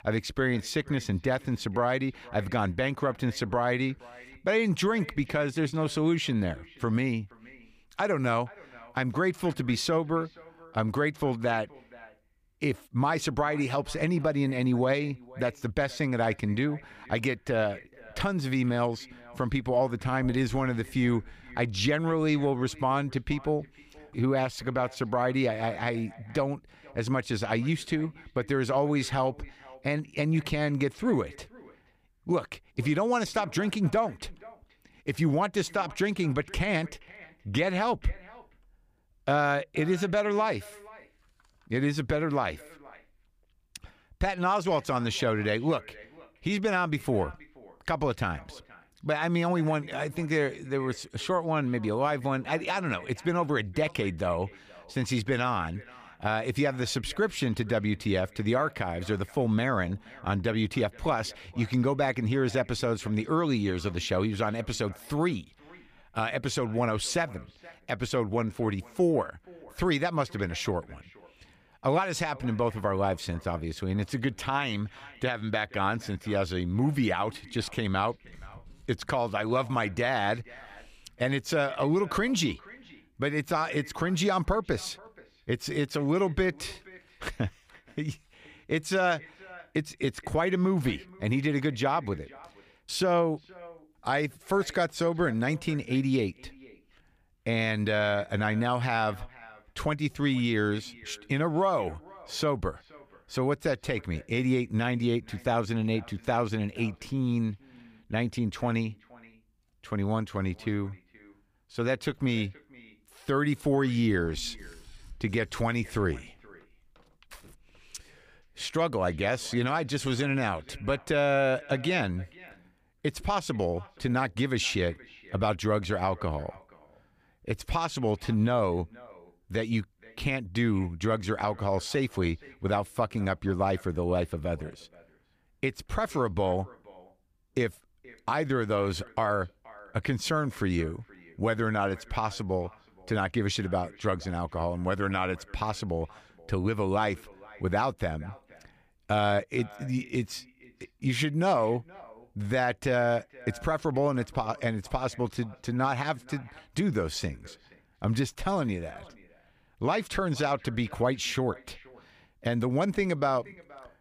i've experienced sickness and death in sobriety i've gone bankrupt in sobriety but i didn't drink because there's no solution there for me i don't know I'm grateful to be sober. I'm grateful that if my sobriety helps anybody in any way, that's the best thing that I can do. I get uh, tons of emails from people all the time. It is one of the few I generally will respond to people who ask about sobriety. I, I, I don't as much as I used to, but there is always help, and and you can get through it. Look, if you don't want to stop drinking, don't. If you want to stop drinking but can't, get help. Uh, it is a better life it is a better life patton oswalt's on the show today look he's been on before a couple of times but i mean only one i think there there was a short one maybe a live one i, I don't know it's been over a decade though since he's been on uh, if you have the subscription to wtf to the archives or the full marin on wtf plus you can go back and hear his episodes from the early years of the show he was on episode three uh, episode one hundred seven, episode one forty four, three. That must have been a short one. A lot has happened in both of our lives since, obviously, and it's a good time to have him back on since he has a movie out. Just came out. It's called I Love My Dad, and it's uh, a little cringy, but it's uh, it's cringy on purpose. It's it's a little bit. it's uh, it's it's quite a movie, and he did a good job with it. So. I first got sober in 1988, and uh, and I now have 23 years in a row sober. So what's that take me? 88, 98, 2008, 2018, 1920, 21, 22. So that took me 34 years to get 23. Struggle, I guess. You know, I just was in and out. But uh, again. It's possible to not give a shit about drugs or alcohol. It's possible to know that you can't do drugs or alcohol safely without fucking up your life or the life of others. It's preferable if either of those are a concern for you, whether or not it's possible to not give a shit about drugs and alcohol and whether or not it's possible to live a life without them. Uh, it, it's, you should know. That uh, it's preferable and it's po- and it's possible to to not have to do those things. I'm just telling you that life turns out to be quite short. And the one thing about